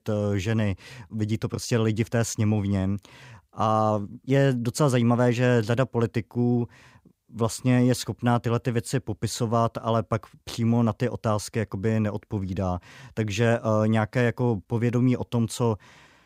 ženy. Vidí to prostě lidi v té sněmovně. A je docela zajímavé, že řada politiků vlastně je schopná tyhle ty věci popisovat, ale pak přímo na ty otázky jakoby neodpovídá. Takže uh, nějaké jako povědomí o tom, co